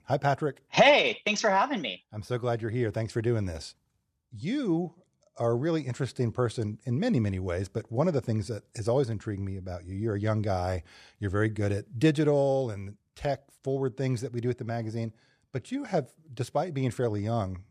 Hi Patrick. Hey, thanks for having me. I'm so glad you're here. Thanks for doing this. You are a really interesting person in many, many ways, but one of the things that has always intrigued me about you, you're a young guy, you're very good at digital and tech forward things that we do at the magazine. But you have, despite being fairly young,